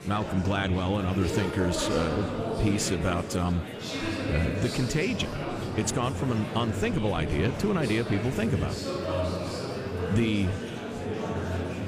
malcolm gladwell and other thinkers uh, piece about um, uh, the contagion it's gone from an unthinkable idea to an idea people think about the